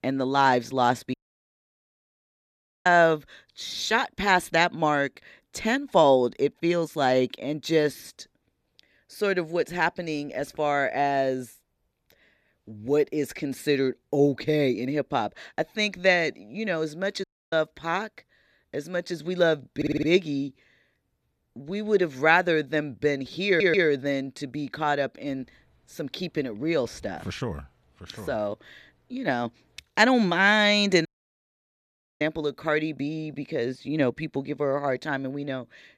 and the lives lost behind have shot past that mark tenfold, it feels like, and just sort of what's happening as far as what is considered okay in hip hop. I think that, you know, as much as love Pac, as much as we love Biggie, we would have rather them been here than to be caught up in some keeping it real stuff. For sure. For sure. So, you know, I don't mind. And example of Cardi B because, you know, people give her a hard time. And we know